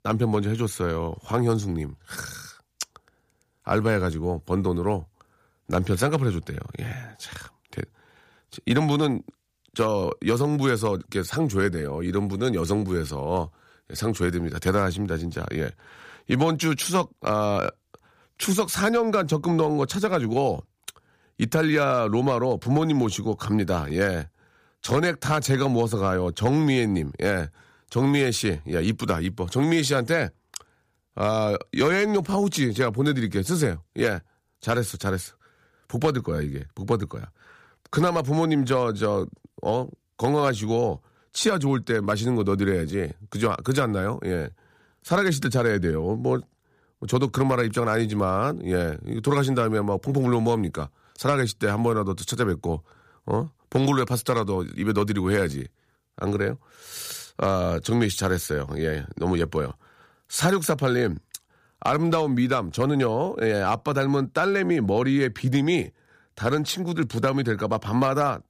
남편 먼저 해줬어요 황현숙 님 알바 해가지고 번 돈으로 남편 쌍꺼풀 해줬대요 예참 이런 분은 저 여성부에서 이렇게 상 줘야 돼요 이런 분은 여성부에서 상 줘야 됩니다 대단하십니다 진짜 예 이번 주 추석 아 어, 추석 4년간 적금 넣은 거 찾아가지고 이탈리아 로마로 부모님 모시고 갑니다. 예, 전액 다 제가 모아서 가요. 정미애님, 예, 정미애 씨, 야 예. 이쁘다 이뻐. 정미애 씨한테 아, 여행용 파우치 제가 보내드릴게요. 쓰세요. 예, 잘했어 잘했어. 복받을 거야 이게. 복받을 거야. 그나마 부모님 저저어 건강하시고 치아 좋을 때 맛있는 거 넣드려야지. 그저 그지 않나요? 예, 살아계실 때 잘해야 돼요. 뭐 저도 그런 말할 입장은 아니지만, 예, 돌아가신 다음에 막 퐁퐁 울면 뭐 합니까? 살아계실 때한 번이라도 또 찾아뵙고 어? 봉골로에 파스타라도 입에 넣어드리고 해야지 안 그래요? 아 정미씨 잘했어요 예 너무 예뻐요 4648님 아름다운 미담 저는요 예 아빠 닮은 딸내미 머리에 비듬이 다른 친구들 부담이 될까봐 밤마다